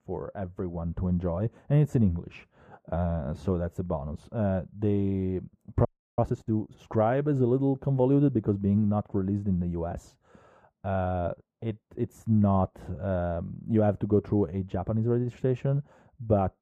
for everyone to enjoy. And it's in English. Uh, so that's a bonus. Uh, the process to scribe is a little convoluted because being not released in the US. Uh, it, it's not um, you have to go through a Japanese registration, but